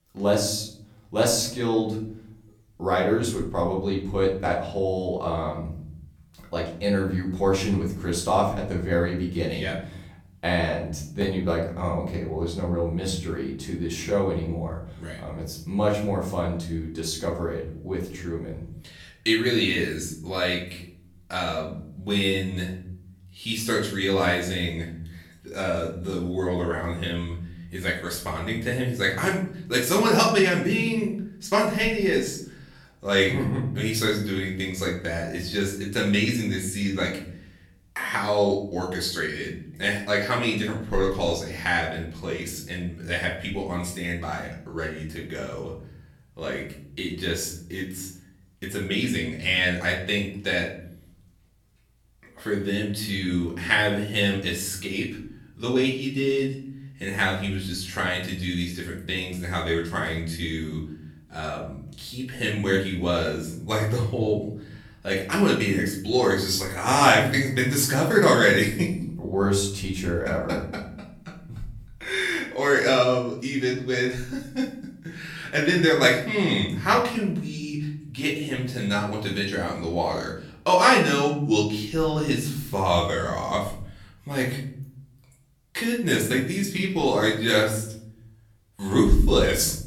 less. Less skilled writers would probably put that whole um, like interview portion with Christoph at the very beginning. Yep. And then you'd be like, oh, okay, well there's no real mystery to this show anymore. Right. Um, it's much more fun to discover it with Truman. It really is. Like uh, when he starts realizing uh, the world around him, he's like responding to him he's like i'm like someone help me i'm being spontaneous like when he starts doing things like that it's just it's amazing to see like how orchestrated like how many different protocols they have in place and they have people on standby ready to go like it just it's it's amazing and i think that for them to have him escape the way he did and how he was just trying to do these different things, and how they were trying to um, keep him where he was. Like the whole, like I want to be an explorer. He's just like, ah, everything's been discovered already. Worst teacher ever. or um, even with, and then they're like, hmm, how can we get him to not want to venture out in the water? Oh, I know, we'll kill his father off. I'm like. Goodness, like these people are just ruthless.